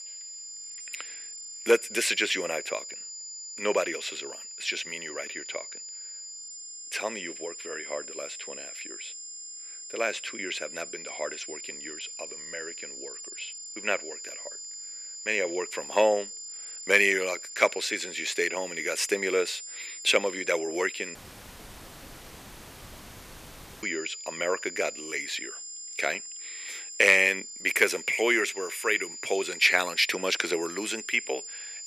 let's, this is just you and i talking nobody else is around it's just me and you right here talking Tell me, you've worked very hard the last two and a half years. The last two years have not been the hardest working years of American workers. We've not worked that hard. Many have worked from home. Many, like a couple seasons, you stayed home and you got stimulus. Some of you that were working two years, America got lazier. Okay, and because employers were afraid to impose and challenge too much because they were losing people.